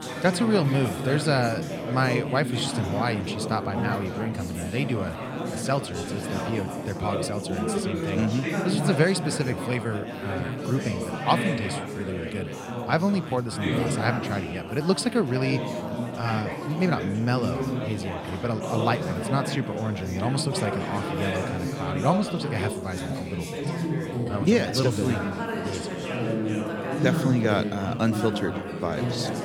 That's a real move. There's a. My wife was just in Hawaii, and she stopped by Maui Brewing Company, and they do a a seltzer. It's it's their po their Pog seltzer, and it's the same thing. Mm-hmm. Those are a very specific flavor uh, grouping that often tastes really really good. I've only poured this in the glass. I haven't tried it yet, but it looks like a really uh maybe not mellow hazy ipa but a, a light one it's not super orange i or think it almost looks like an off yellow kind of cloudy it almost looks like a hefeweizen a little bit uh, yeah a it's definitely hazier definitely got uh unfiltered vibes